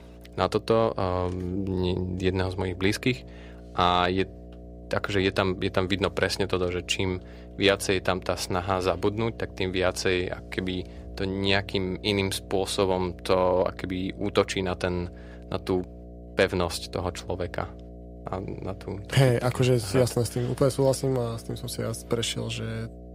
na toto jedného z mojich blízkych a je Takže je tam, je tam vidno presne toto, že čím viacej je tam tá snaha zabudnúť, tak tým viacej akoby to nejakým iným spôsobom to akoby útočí na, ten, na tú pevnosť toho človeka. Hej, akože tým, že si hrad. jasné s tým úplne súhlasím a s tým som si aj ja prešiel, že